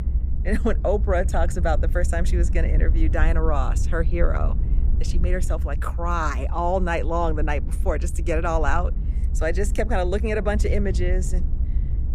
And when Oprah talks about the first time she was going to interview Diana Ross, her hero, that she made herself like cry all night long the night before just to get it all out. So I just kept kind of looking at a bunch of images and